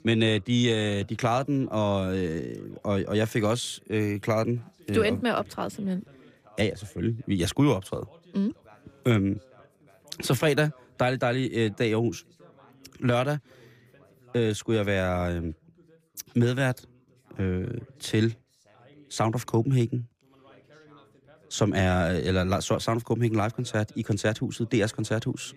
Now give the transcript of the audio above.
Men øh, de, øh, de klarede den, og, øh, og, og jeg fik også øh, klaret den. Øh, du endte og, med at optræde, simpelthen? Ja, ja, selvfølgelig. Jeg skulle jo optræde. Mm. Øhm, så fredag. Dejlig, dejlig øh, dag i Aarhus. Lørdag øh, skulle jeg være... Øh, medvært øh, til Sound of Copenhagen, som er, eller Sound of Copenhagen live-koncert i koncerthuset, DR's koncerthus,